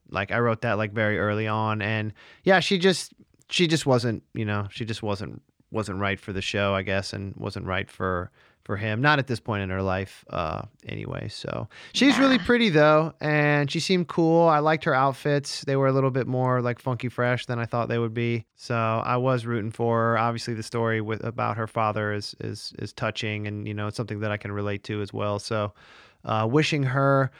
like i wrote that like very early on and yeah she just she just wasn't you know she just wasn't wasn't right for the show, I guess, and wasn't right for for him. Not at this point in her life, uh, anyway. So yeah. she's really pretty, though, and she seemed cool. I liked her outfits; they were a little bit more like funky fresh than I thought they would be. So I was rooting for her. Obviously, the story with about her father is is is touching, and you know, it's something that I can relate to as well. So uh, wishing her,